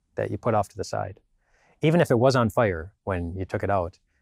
that you put off to the side. Even if it was on fire when you took it out,